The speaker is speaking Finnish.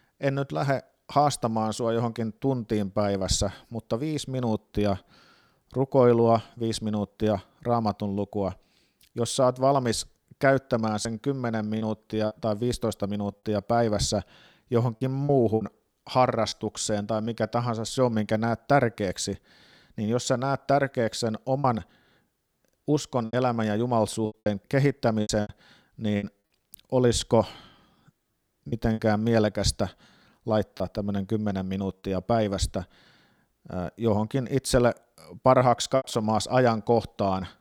en nyt lähde haastamaan sua johonkin tuntiin päivässä, mutta viisi minuuttia, rukoilua, viisi minuuttia, raamatun lukua. Jos sä valmis käyttämään sen 10 minuuttia tai 15 minuuttia päivässä johonkin muuhun harrastukseen tai mikä tahansa se on, minkä näet tärkeäksi, niin jos sä näet tärkeäksi sen oman uskon elämän ja jumalsuhteen kehittämisen, niin olisiko mitenkään mielekästä laittaa tämmöinen 10 minuuttia päivästä johonkin itselle parhaaksi katsomaan ajankohtaan